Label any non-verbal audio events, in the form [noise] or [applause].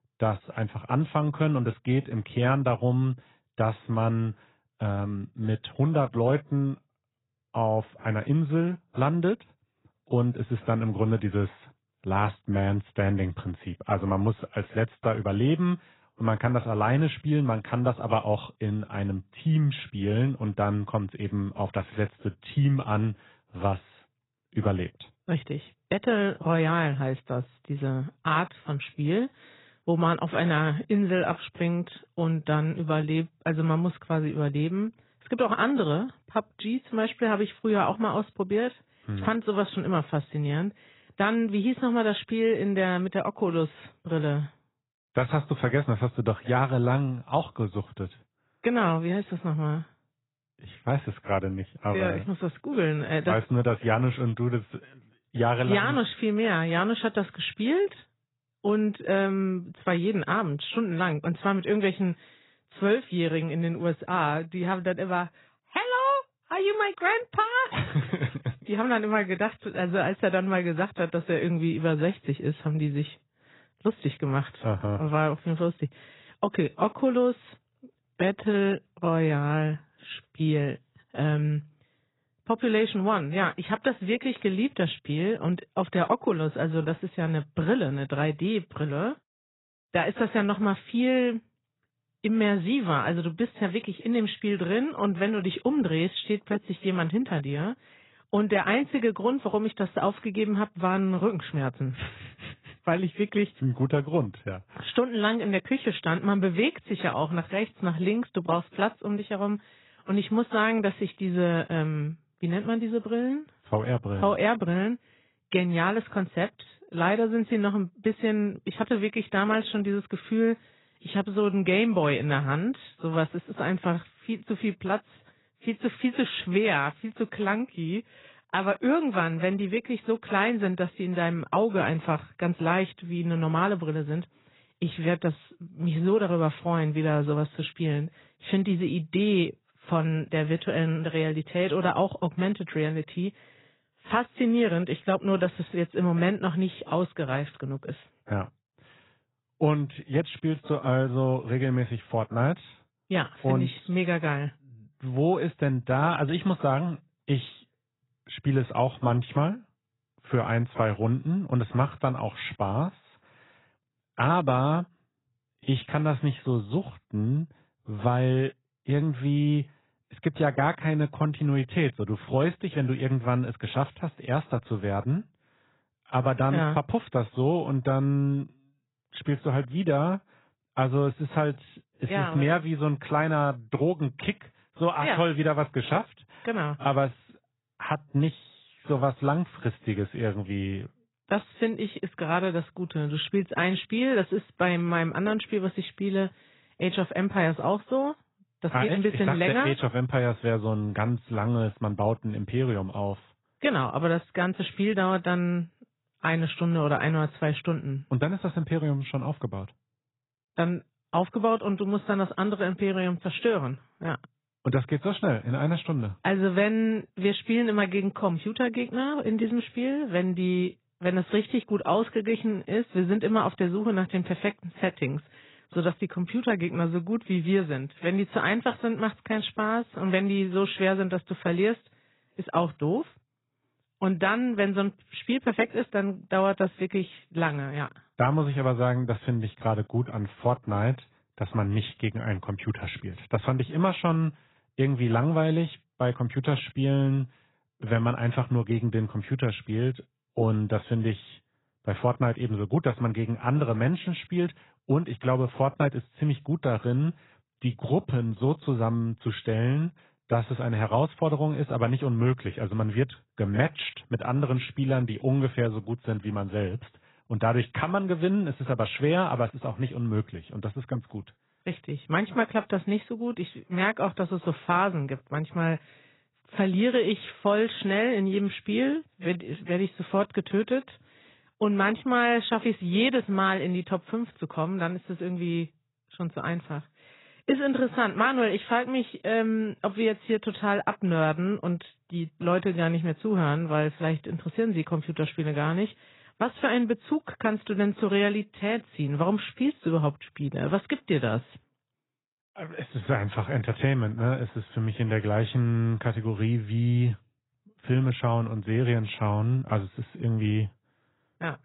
das einfach anfangen können. Und es geht im Kern darum, dass man ähm, mit 100 Leuten auf einer Insel landet und es ist dann im Grunde dieses Last Man-Standing-Prinzip. Also man muss als Letzter überleben. Und man kann das alleine spielen man kann das aber auch in einem team spielen und dann kommt es eben auf das letzte team an was überlebt richtig battle royale heißt das diese art von spiel wo man auf einer insel abspringt und dann überlebt also man muss quasi überleben es gibt auch andere pubg zum beispiel habe ich früher auch mal ausprobiert hm. ich fand sowas schon immer faszinierend dann wie hieß noch mal das spiel in der mit der oculus brille das hast du vergessen, das hast du doch jahrelang auch gesuchtet. Genau, wie heißt das nochmal? Ich weiß es gerade nicht, aber. Ja, ich muss das googeln. Äh, du weiß nur, dass Janusz und du das jahrelang. Janusz viel mehr. Janusz hat das gespielt und ähm, zwar jeden Abend, stundenlang. Und zwar mit irgendwelchen Zwölfjährigen in den USA. Die haben dann immer: Hello, are you my grandpa? [laughs] die haben dann immer gedacht, also als er dann mal gesagt hat, dass er irgendwie über 60 ist, haben die sich lustig gemacht Aha. war auf jeden Fall lustig okay Oculus Battle Royale Spiel ähm, Population One ja ich habe das wirklich geliebt das Spiel und auf der Oculus also das ist ja eine Brille eine 3D Brille da ist das ja noch mal viel immersiver also du bist ja wirklich in dem Spiel drin und wenn du dich umdrehst steht plötzlich jemand hinter dir und der einzige Grund, warum ich das aufgegeben habe, waren Rückenschmerzen. [laughs] Weil ich wirklich. Ein guter Grund, ja. Stundenlang in der Küche stand. Man bewegt sich ja auch nach rechts, nach links. Du brauchst Platz um dich herum. Und ich muss sagen, dass ich diese, ähm, wie nennt man diese Brillen? VR-Brillen. VR-Brillen. Geniales Konzept. Leider sind sie noch ein bisschen, ich hatte wirklich damals schon dieses Gefühl, ich habe so einen Gameboy in der Hand. Sowas. Es ist einfach viel zu viel Platz viel zu viel zu schwer, viel zu clunky, aber irgendwann, wenn die wirklich so klein sind, dass die in deinem Auge einfach ganz leicht wie eine normale Brille sind, ich werde das mich so darüber freuen, wieder sowas zu spielen. Ich finde diese Idee von der virtuellen Realität oder auch Augmented Reality faszinierend. Ich glaube nur, dass es jetzt im Moment noch nicht ausgereift genug ist. Ja. Und jetzt spielst du also regelmäßig Fortnite? Ja, finde ich mega geil. Wo ist denn da? Also, ich muss sagen, ich spiele es auch manchmal für ein, zwei Runden und es macht dann auch Spaß. Aber ich kann das nicht so suchten, weil irgendwie es gibt ja gar keine Kontinuität. So, du freust dich, wenn du irgendwann es geschafft hast, Erster zu werden. Aber dann ja. verpufft das so und dann spielst du halt wieder. Also, es ist halt. Es ja, ist mehr wie so ein kleiner Drogenkick, so ach ja. toll, wieder was geschafft. Genau. Aber es hat nicht so was Langfristiges irgendwie. Das finde ich, ist gerade das Gute. Du spielst ein Spiel, das ist bei meinem anderen Spiel, was ich spiele, Age of Empires auch so. Das ja, geht echt? ein bisschen länger. Ich dachte, länger. Age of Empires wäre so ein ganz langes, man baut ein Imperium auf. Genau, aber das ganze Spiel dauert dann eine Stunde oder ein oder zwei Stunden. Und dann ist das Imperium schon aufgebaut. Dann. Aufgebaut und du musst dann das andere Imperium zerstören. Ja. Und das geht so schnell, in einer Stunde. Also, wenn, wir spielen immer gegen Computergegner in diesem Spiel, wenn die, wenn es richtig gut ausgeglichen ist, wir sind immer auf der Suche nach den perfekten Settings, sodass die Computergegner so gut wie wir sind. Wenn die zu einfach sind, macht es keinen Spaß. Und wenn die so schwer sind, dass du verlierst, ist auch doof. Und dann wenn so ein Spiel perfekt ist, dann dauert das wirklich lange, ja. Da muss ich aber sagen, das finde ich gerade gut an Fortnite, dass man nicht gegen einen Computer spielt. Das fand ich immer schon irgendwie langweilig bei Computerspielen, wenn man einfach nur gegen den Computer spielt und das finde ich bei Fortnite ebenso gut, dass man gegen andere Menschen spielt und ich glaube, Fortnite ist ziemlich gut darin, die Gruppen so zusammenzustellen dass es eine Herausforderung ist, aber nicht unmöglich. Also man wird gematcht mit anderen Spielern, die ungefähr so gut sind wie man selbst. Und dadurch kann man gewinnen. Es ist aber schwer, aber es ist auch nicht unmöglich. Und das ist ganz gut. Richtig. Manchmal klappt das nicht so gut. Ich merke auch, dass es so Phasen gibt. Manchmal verliere ich voll schnell in jedem Spiel, werde ich sofort getötet. Und manchmal schaffe ich es jedes Mal in die Top 5 zu kommen. Dann ist es irgendwie schon zu einfach. Ist interessant, Manuel. Ich frage mich, ähm, ob wir jetzt hier total abnörden und die Leute gar nicht mehr zuhören, weil vielleicht interessieren sie Computerspiele gar nicht. Was für einen Bezug kannst du denn zur Realität ziehen? Warum spielst du überhaupt Spiele? Was gibt dir das? Es ist einfach Entertainment. Ne, es ist für mich in der gleichen Kategorie wie Filme schauen und Serien schauen. Also es ist irgendwie, ja.